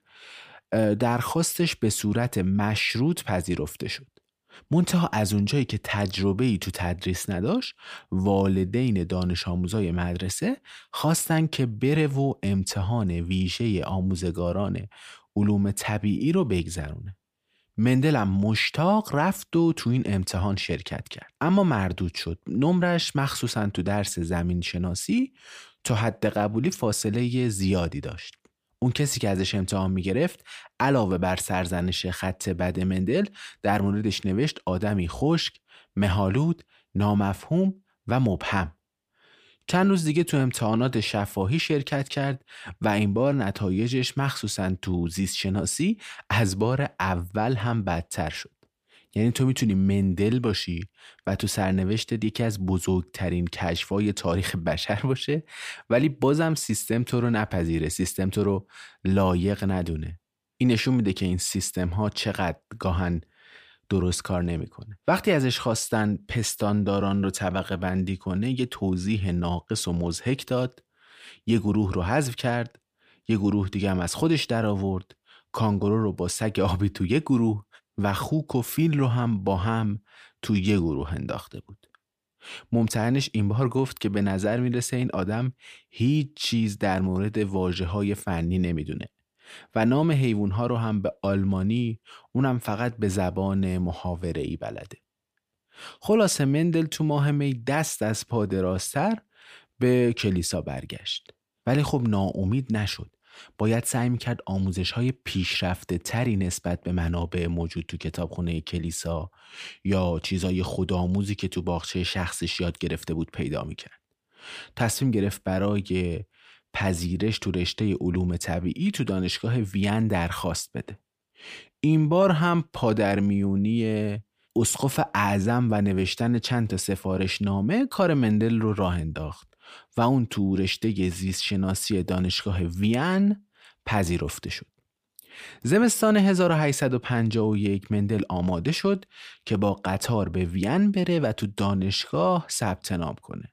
درخواستش به صورت مشروط پذیرفته شد منتها از اونجایی که تجربه ای تو تدریس نداشت والدین دانش آموزای مدرسه خواستن که بره و امتحان ویژه آموزگاران علوم طبیعی رو بگذرونه مندلم مشتاق رفت و تو این امتحان شرکت کرد اما مردود شد نمرش مخصوصا تو درس زمین شناسی تا حد قبولی فاصله زیادی داشت اون کسی که ازش امتحان میگرفت علاوه بر سرزنش خط بد مندل در موردش نوشت آدمی خشک، مهالود، نامفهوم و مبهم. چند روز دیگه تو امتحانات شفاهی شرکت کرد و این بار نتایجش مخصوصا تو زیست شناسی از بار اول هم بدتر شد. یعنی تو میتونی مندل باشی و تو سرنوشت یکی از بزرگترین کشفای تاریخ بشر باشه ولی بازم سیستم تو رو نپذیره سیستم تو رو لایق ندونه این نشون میده که این سیستم ها چقدر گاهن درست کار نمیکنه وقتی ازش خواستن پستانداران رو طبقه بندی کنه یه توضیح ناقص و مزهک داد یه گروه رو حذف کرد یه گروه دیگه هم از خودش درآورد کانگورو رو با سگ آبی تو یه گروه و خوک و فیل رو هم با هم تو یه گروه انداخته بود. ممتنش این بار گفت که به نظر میرسه این آدم هیچ چیز در مورد واجه های فنی نمیدونه و نام حیوان ها رو هم به آلمانی اونم فقط به زبان محاوره ای بلده. خلاصه مندل تو ماه می دست از پادراستر به کلیسا برگشت ولی خب ناامید نشد. باید سعی میکرد آموزش های پیشرفته تری نسبت به منابع موجود تو کتابخونه کلیسا یا چیزای خودآموزی که تو باغچه شخصش یاد گرفته بود پیدا میکرد. تصمیم گرفت برای پذیرش تو رشته علوم طبیعی تو دانشگاه وین درخواست بده. این بار هم پادرمیونی اسقف اعظم و نوشتن چند تا سفارش نامه کار مندل رو راه انداخت. و اون تو رشته زیست شناسی دانشگاه وین پذیرفته شد زمستان 1851 مندل آماده شد که با قطار به وین بره و تو دانشگاه ثبت نام کنه